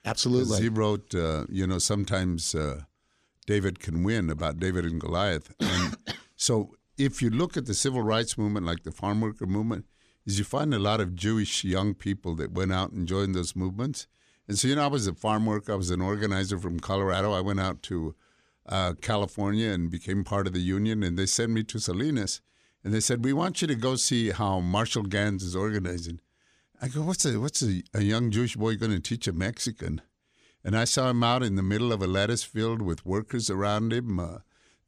Absolutely. He wrote, uh, you know, sometimes uh, David Can Win about David and Goliath. And so, if you look at the civil rights movement, like the farm worker movement, is you find a lot of Jewish young people that went out and joined those movements and so you know i was a farm worker i was an organizer from colorado i went out to uh, california and became part of the union and they sent me to salinas and they said we want you to go see how marshall gans is organizing i go what's a what's a, a young jewish boy going to teach a mexican and i saw him out in the middle of a lettuce field with workers around him uh,